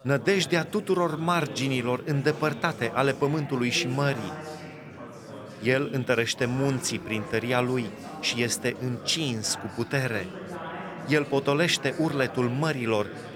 nădejdea tuturor marginilor îndepărtate ale pământului și mării. El întărește munții prin tăria lui și este încins cu putere. El potolește urletul mărilor,